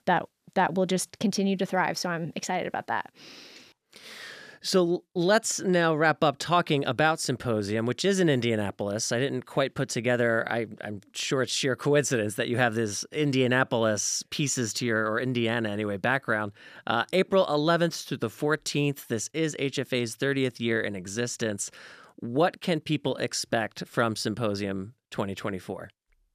that that will just continue to thrive so i'm excited about that so let's now wrap up talking about Symposium, which is in Indianapolis. I didn't quite put together, I, I'm sure it's sheer coincidence that you have this Indianapolis pieces to your, or Indiana anyway, background. Uh, April 11th through the 14th, this is HFA's 30th year in existence. What can people expect from Symposium